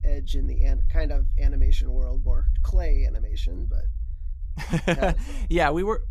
edge in the an- kind of animation world more clay animation but is- yeah we